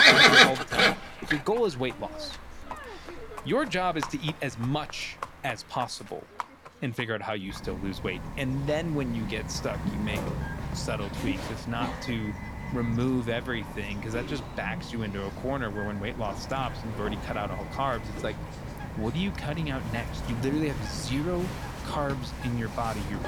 tell people all the time if your goal is weight loss, your job is to eat as much as possible and figure out how you still lose weight. And then when you get stuck, you make subtle tweaks. It's not to remove everything because that just backs you into a corner where when weight loss stops and you've already cut out all carbs, it's like, what are you cutting out next? You literally have zero. Carbs in your body, your